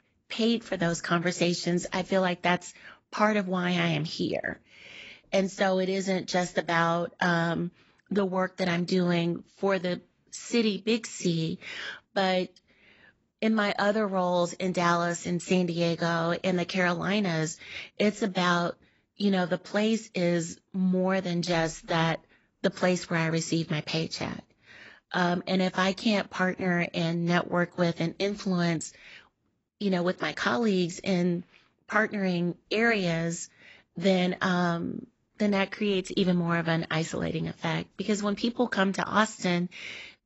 paid for those conversations i feel like that's part of why i am here and so it isn't just about um, the work that I'm doing for the city, Big C, but in my other roles in Dallas, in San Diego, in the Carolinas, it's about you know the place is more than just that the place where I receive my paycheck. Um, and if I can't partner and network with and influence, you know, with my colleagues in partnering areas, then um, then that creates even more of an isolating effect because when people come to Austin,